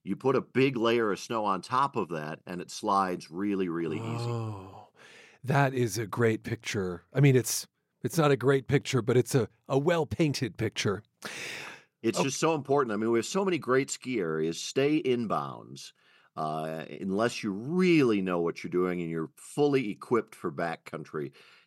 you put a big layer of snow on top of that and it slides really really oh, easy that is a great picture i mean it's it's not a great picture but it's a, a well-painted picture it's okay. just so important i mean we have so many great ski areas stay inbounds uh, unless you really know what you're doing and you're fully equipped for backcountry